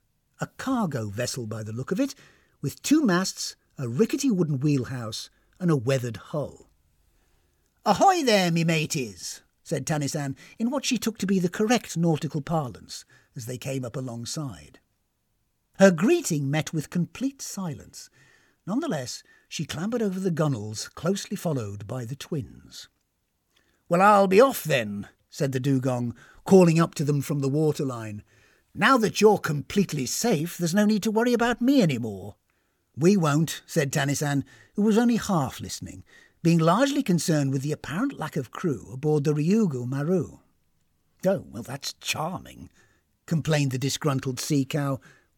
a cargo vessel by the look of it with two masts a rickety wooden wheelhouse and a weathered hull. Ahoy there, me mates, said Tanisan in what she took to be the correct nautical parlance as they came up alongside. Her greeting met with complete silence. Nonetheless, she clambered over the gunwales closely followed by the twins. Well, I'll be off then, said the dugong, calling up to them from the waterline. Now that you're completely safe, there's no need to worry about me any more. We won't, said Tani-san, who was only half listening, being largely concerned with the apparent lack of crew aboard the Ryugu Maru. Oh, well, that's charming, complained the disgruntled sea cow,